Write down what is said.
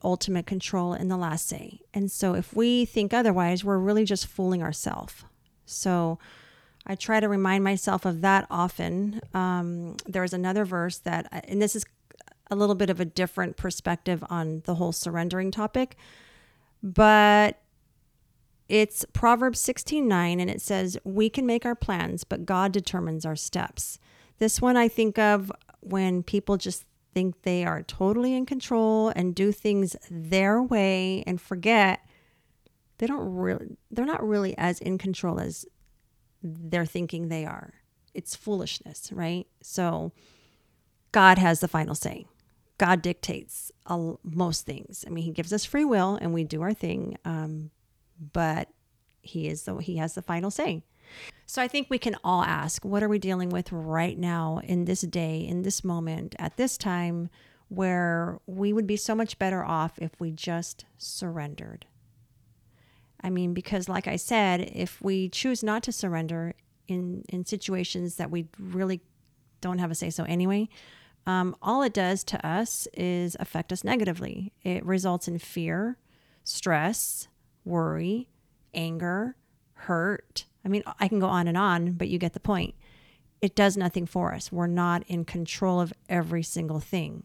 ultimate control in the last say. And so if we think otherwise, we're really just fooling ourselves. So I try to remind myself of that often. Um, there is another verse that, and this is a little bit of a different perspective on the whole surrendering topic, but it's Proverbs 16 9, and it says, We can make our plans, but God determines our steps. This one I think of when people just think they are totally in control and do things their way and forget they don't really they're not really as in control as they're thinking they are it's foolishness right so god has the final say god dictates all, most things i mean he gives us free will and we do our thing um, but he is the he has the final say so, I think we can all ask, what are we dealing with right now in this day, in this moment, at this time, where we would be so much better off if we just surrendered? I mean, because, like I said, if we choose not to surrender in, in situations that we really don't have a say so anyway, um, all it does to us is affect us negatively. It results in fear, stress, worry, anger, hurt. I mean, I can go on and on, but you get the point. It does nothing for us. We're not in control of every single thing.